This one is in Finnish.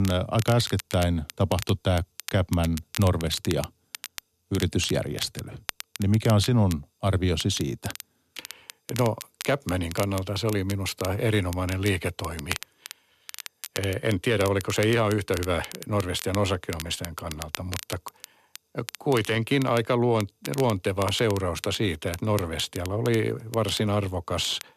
aika äskettäin tapahtui tämä Capman norvestia yritysjärjestely niin Mikä on sinun arviosi siitä? No Capmanin kannalta se oli minusta erinomainen liiketoimi. En tiedä, oliko se ihan yhtä hyvä Norvestian osakkeenomistajan kannalta, mutta kuitenkin aika luontevaa seurausta siitä, että Norvestialla oli varsin arvokas